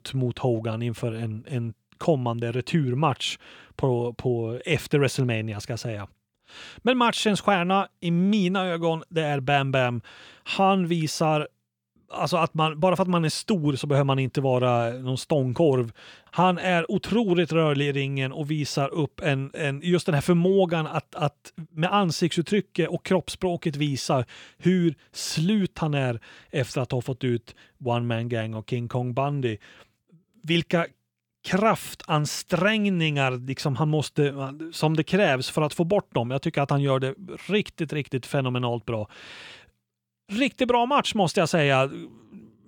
mot Hogan inför en, en kommande returmatch på, på efter WrestleMania ska jag säga. Men matchens stjärna i mina ögon, det är Bam Bam. Han visar alltså att man, bara för att man är stor så behöver man inte vara någon stångkorv. Han är otroligt rörlig i ringen och visar upp en, en, just den här förmågan att, att med ansiktsuttryck och kroppsspråket visa hur slut han är efter att ha fått ut One Man Gang och King Kong Bundy. Vilka kraftansträngningar liksom som det krävs för att få bort dem. Jag tycker att han gör det riktigt, riktigt fenomenalt bra. Riktigt bra match måste jag säga.